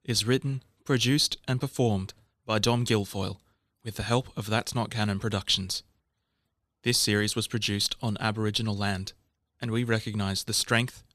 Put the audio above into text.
is written produced and performed by dom guilfoyle with the help of that's not canon productions this series was produced on aboriginal land and we recognize the strength